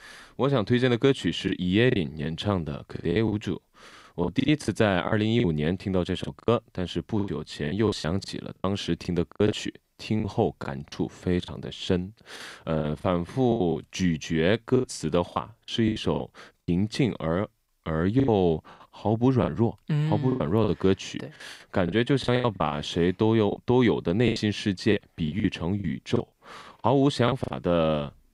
，我想推荐的歌曲是 Edding 演唱的《可待无主》。我第一次在二零一五年听到这首歌，但是不久前又想起了当时听的歌曲，听后感触非常的深。呃，反复咀嚼歌词的话，是一首平静而而又毫不软弱、毫不软弱的歌曲。嗯、感觉就像要把谁都有都有的内心世界比喻成宇宙，毫无想法的